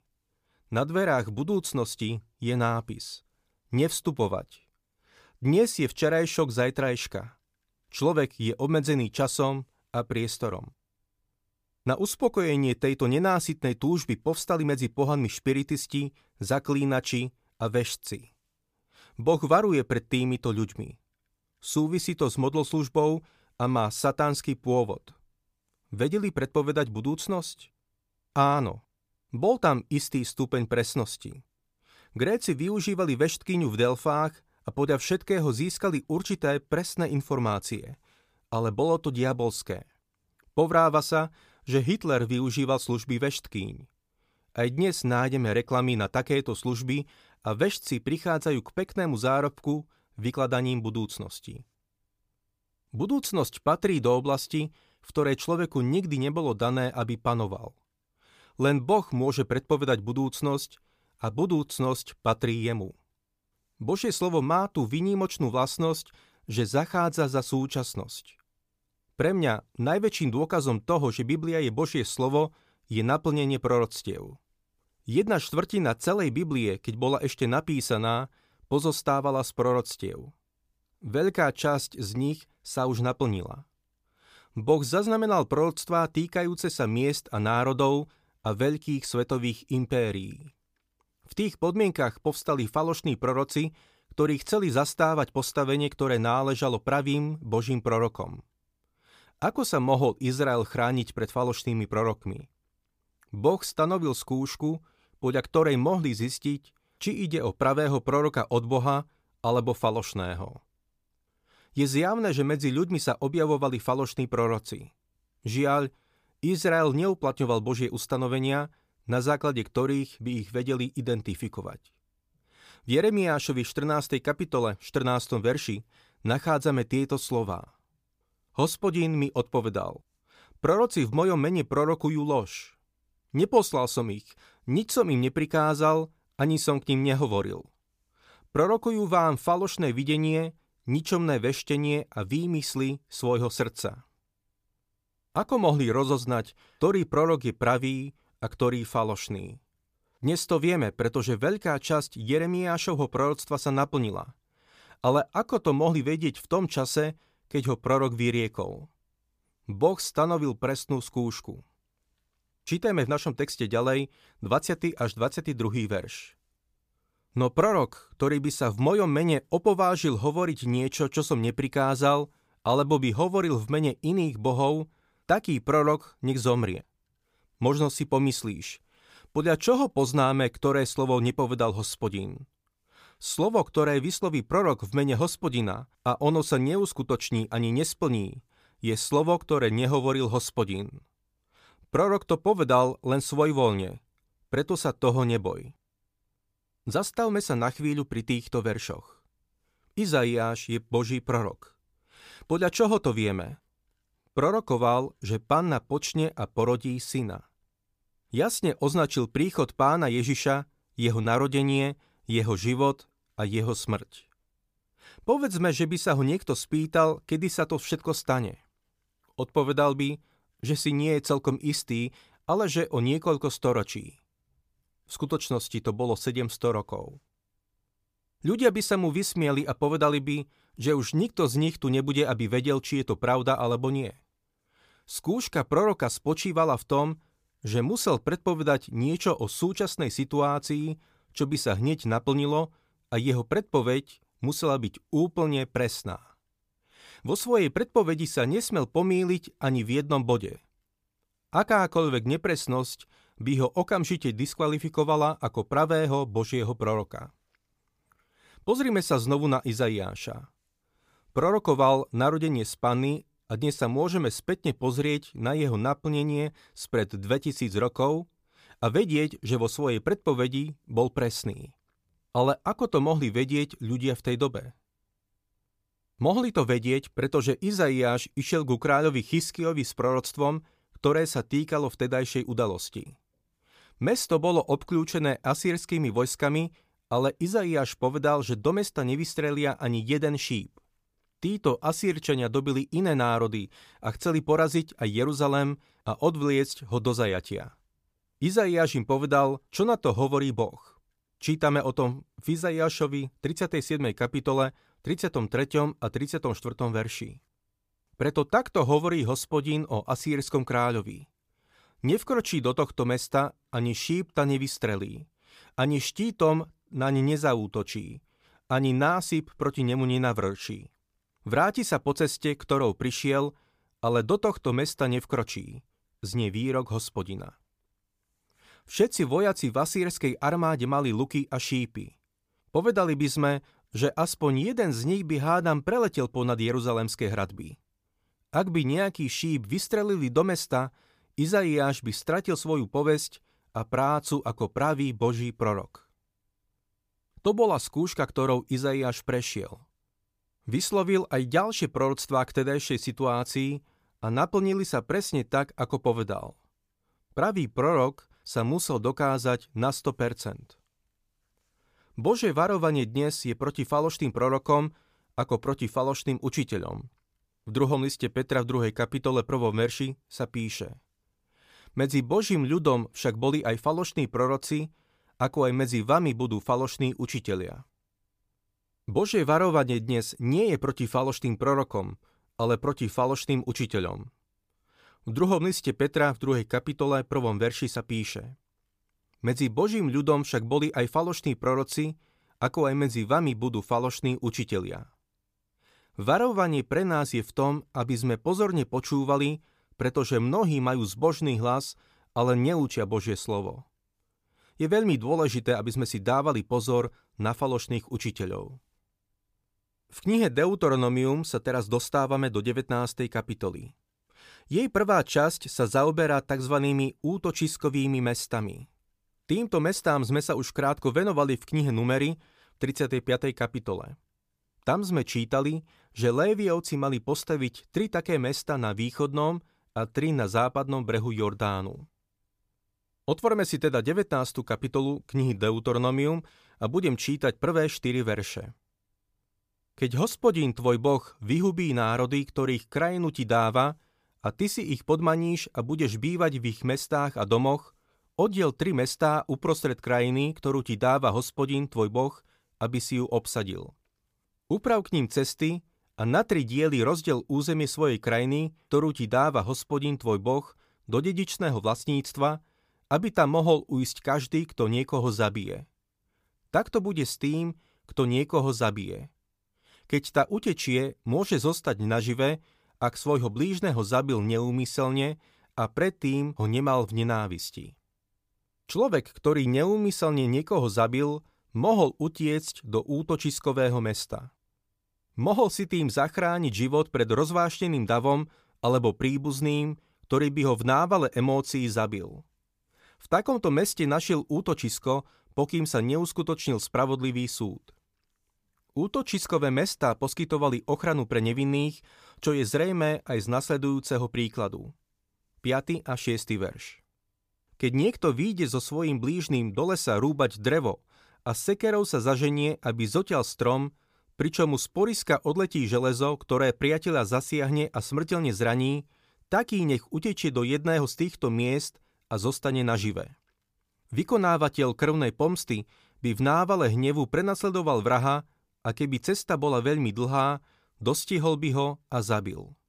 Na dverách budúcnosti je nápis: Nevstupovať. Dnes je včerajšok zajtrajška. Človek je obmedzený časom a priestorom. Na uspokojenie tejto nenásytnej túžby povstali medzi pohanmi špiritisti, zaklínači a vešci. Boh varuje pred týmito ľuďmi. Súvisí to s modloslužbou a má satánsky pôvod. Vedeli predpovedať budúcnosť? Áno. Bol tam istý stupeň presnosti. Gréci využívali veštkyňu v Delfách a podľa všetkého získali určité presné informácie. Ale bolo to diabolské. Povráva sa, že Hitler využíval služby veštkyň. Aj dnes nájdeme reklamy na takéto služby a vešci prichádzajú k peknému zárobku vykladaním budúcnosti. Budúcnosť patrí do oblasti, v ktorej človeku nikdy nebolo dané, aby panoval. Len Boh môže predpovedať budúcnosť a budúcnosť patrí jemu. Božie slovo má tú výnimočnú vlastnosť, že zachádza za súčasnosť. Pre mňa najväčším dôkazom toho, že Biblia je Božie slovo, je naplnenie proroctiev. Jedna štvrtina celej Biblie, keď bola ešte napísaná, pozostávala z proroctiev. Veľká časť z nich sa už naplnila. Boh zaznamenal proroctvá týkajúce sa miest a národov a veľkých svetových impérií. V tých podmienkach povstali falošní proroci, ktorí chceli zastávať postavenie, ktoré náležalo pravým Božím prorokom. Ako sa mohol Izrael chrániť pred falošnými prorokmi? Boh stanovil skúšku, podľa ktorej mohli zistiť, či ide o pravého proroka od Boha alebo falošného. Je zjavné, že medzi ľuďmi sa objavovali falošní proroci. Žiaľ, Izrael neuplatňoval Božie ustanovenia, na základe ktorých by ich vedeli identifikovať. V Jeremiášovi 14. kapitole 14. verši nachádzame tieto slová. Hospodín mi odpovedal, proroci v mojom mene prorokujú lož. Neposlal som ich, nič som im neprikázal, ani som k ním nehovoril. Prorokujú vám falošné videnie, ničomné veštenie a výmysly svojho srdca. Ako mohli rozoznať, ktorý prorok je pravý a ktorý falošný? Dnes to vieme, pretože veľká časť Jeremiášovho proroctva sa naplnila. Ale ako to mohli vedieť v tom čase keď ho prorok vyriekol. Boh stanovil presnú skúšku. Čítajme v našom texte ďalej 20. až 22. verš. No prorok, ktorý by sa v mojom mene opovážil hovoriť niečo, čo som neprikázal, alebo by hovoril v mene iných bohov, taký prorok nech zomrie. Možno si pomyslíš, podľa čoho poznáme, ktoré slovo nepovedal hospodín, Slovo, ktoré vysloví prorok v mene hospodina a ono sa neuskutoční ani nesplní, je slovo, ktoré nehovoril hospodin. Prorok to povedal len svojvolne, preto sa toho neboj. Zastavme sa na chvíľu pri týchto veršoch. Izaiáš je Boží prorok. Podľa čoho to vieme? Prorokoval, že panna počne a porodí syna. Jasne označil príchod pána Ježiša, jeho narodenie, jeho život, a jeho smrť. Povedzme, že by sa ho niekto spýtal, kedy sa to všetko stane. Odpovedal by, že si nie je celkom istý, ale že o niekoľko storočí. V skutočnosti to bolo 700 rokov. Ľudia by sa mu vysmieli a povedali by, že už nikto z nich tu nebude, aby vedel, či je to pravda alebo nie. Skúška proroka spočívala v tom, že musel predpovedať niečo o súčasnej situácii, čo by sa hneď naplnilo, a jeho predpoveď musela byť úplne presná. Vo svojej predpovedi sa nesmel pomýliť ani v jednom bode. Akákoľvek nepresnosť by ho okamžite diskvalifikovala ako pravého božieho proroka. Pozrime sa znovu na Izaiáša. Prorokoval narodenie spany a dnes sa môžeme spätne pozrieť na jeho naplnenie spred 2000 rokov a vedieť, že vo svojej predpovedi bol presný. Ale ako to mohli vedieť ľudia v tej dobe? Mohli to vedieť, pretože Izaiáš išiel ku kráľovi Chyskiovi s proroctvom, ktoré sa týkalo vtedajšej udalosti. Mesto bolo obklúčené asýrskými vojskami, ale Izaiáš povedal, že do mesta nevystrelia ani jeden šíp. Títo asýrčania dobili iné národy a chceli poraziť aj Jeruzalém a odvliecť ho do zajatia. Izaiáš im povedal, čo na to hovorí Boh. Čítame o tom Fizajášovi, 37. kapitole, 33. a 34. verši. Preto takto hovorí hospodín o Asýrskom kráľovi. Nevkročí do tohto mesta, ani šíp ta nevystrelí, ani štítom na ne nezautočí, ani násyp proti nemu nenavrší. Vráti sa po ceste, ktorou prišiel, ale do tohto mesta nevkročí, znie výrok hospodina všetci vojaci v asýrskej armáde mali luky a šípy. Povedali by sme, že aspoň jeden z nich by hádam preletel ponad jeruzalemské hradby. Ak by nejaký šíp vystrelili do mesta, Izaiáš by stratil svoju povesť a prácu ako pravý boží prorok. To bola skúška, ktorou Izaiáš prešiel. Vyslovil aj ďalšie prorodstvá k tedejšej situácii a naplnili sa presne tak, ako povedal. Pravý prorok sa musel dokázať na 100%. Bože varovanie dnes je proti falošným prorokom ako proti falošným učiteľom. V druhom liste Petra v druhej kapitole 1. verši sa píše Medzi Božím ľudom však boli aj falošní proroci, ako aj medzi vami budú falošní učitelia. Božie varovanie dnes nie je proti falošným prorokom, ale proti falošným učiteľom. V druhom liste Petra v druhej kapitole prvom verši sa píše Medzi Božím ľudom však boli aj falošní proroci, ako aj medzi vami budú falošní učitelia. Varovanie pre nás je v tom, aby sme pozorne počúvali, pretože mnohí majú zbožný hlas, ale neučia Božie slovo. Je veľmi dôležité, aby sme si dávali pozor na falošných učiteľov. V knihe Deuteronomium sa teraz dostávame do 19. kapitoly. Jej prvá časť sa zaoberá tzv. útočiskovými mestami. Týmto mestám sme sa už krátko venovali v knihe Numery v 35. kapitole. Tam sme čítali, že Léviovci mali postaviť tri také mesta na východnom a tri na západnom brehu Jordánu. Otvorme si teda 19. kapitolu knihy Deuteronomium a budem čítať prvé štyri verše. Keď hospodín tvoj boh vyhubí národy, ktorých krajinu ti dáva, a ty si ich podmaníš a budeš bývať v ich mestách a domoch, oddiel tri mestá uprostred krajiny, ktorú ti dáva hospodin tvoj boh, aby si ju obsadil. Uprav k ním cesty a na tri diely rozdiel územie svojej krajiny, ktorú ti dáva hospodín tvoj boh, do dedičného vlastníctva, aby tam mohol ujsť každý, kto niekoho zabije. Takto bude s tým, kto niekoho zabije. Keď tá utečie, môže zostať nažive, ak svojho blížneho zabil neúmyselne a predtým ho nemal v nenávisti. Človek, ktorý neúmyselne niekoho zabil, mohol utiecť do útočiskového mesta. Mohol si tým zachrániť život pred rozvášteným davom alebo príbuzným, ktorý by ho v návale emócií zabil. V takomto meste našiel útočisko, pokým sa neuskutočnil spravodlivý súd. Útočiskové mesta poskytovali ochranu pre nevinných, čo je zrejmé aj z nasledujúceho príkladu. 5. a 6. verš Keď niekto vyjde so svojím blížným do lesa rúbať drevo a sekerov sa zaženie, aby zotial strom, pričom mu sporiska odletí železo, ktoré priateľa zasiahne a smrteľne zraní, taký nech utečie do jedného z týchto miest a zostane nažive. Vykonávateľ krvnej pomsty by v návale hnevu prenasledoval vraha, a keby cesta bola veľmi dlhá, dostihol by ho a zabil.